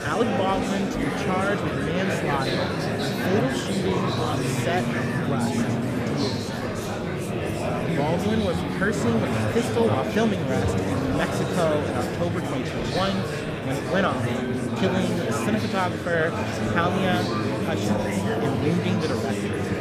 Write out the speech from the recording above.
Alec Baldwin to be charged with manslaughter and fatal shooting on the set of Rust, DA says. Uh, Baldwin was rehearsing with a pistol while filming Rust in New Mexico in October 2021 when it went off, killing cinematographer Halnia Hutchins and wounding the director.